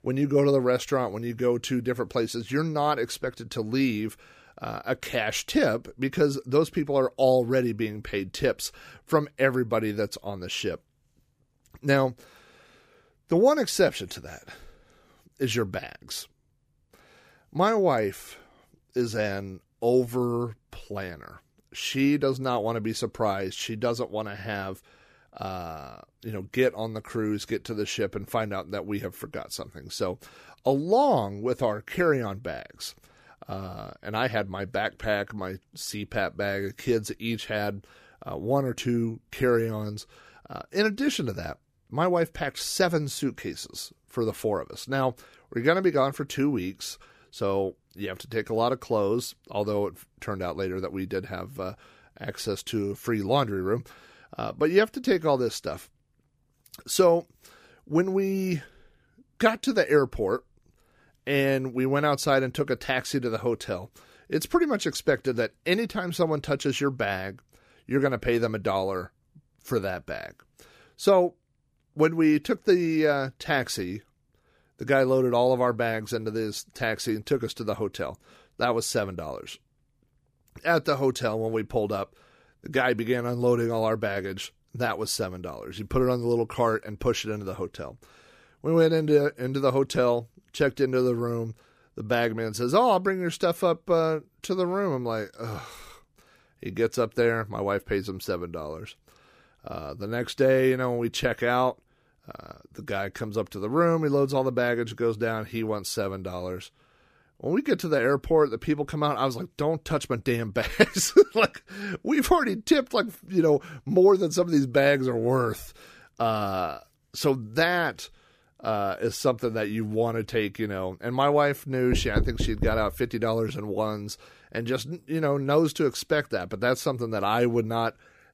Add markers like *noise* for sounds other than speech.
when you go to the restaurant, when you go to different places, you're not expected to leave uh, a cash tip because those people are already being paid tips from everybody that's on the ship. Now, the one exception to that. Is your bags. My wife is an over planner. She does not want to be surprised. She doesn't want to have, uh, you know, get on the cruise, get to the ship and find out that we have forgot something. So, along with our carry on bags, uh, and I had my backpack, my CPAP bag, the kids each had uh, one or two carry ons. Uh, in addition to that, my wife packed seven suitcases. For the four of us. Now, we're going to be gone for two weeks, so you have to take a lot of clothes, although it turned out later that we did have uh, access to a free laundry room, uh, but you have to take all this stuff. So, when we got to the airport and we went outside and took a taxi to the hotel, it's pretty much expected that anytime someone touches your bag, you're going to pay them a dollar for that bag. So, when we took the uh, taxi, the guy loaded all of our bags into this taxi and took us to the hotel. That was seven dollars. At the hotel, when we pulled up, the guy began unloading all our baggage. That was seven dollars. He put it on the little cart and pushed it into the hotel. We went into into the hotel, checked into the room. The bagman says, "Oh, I'll bring your stuff up uh, to the room." I'm like, "Ugh." He gets up there. My wife pays him seven dollars. Uh, the next day, you know, when we check out. Uh, the guy comes up to the room he loads all the baggage goes down he wants $7 when we get to the airport the people come out i was like don't touch my damn bags *laughs* like we've already tipped like you know more than some of these bags are worth uh so that uh is something that you want to take you know and my wife knew she I think she'd got out $50 in ones and just you know knows to expect that but that's something that i would not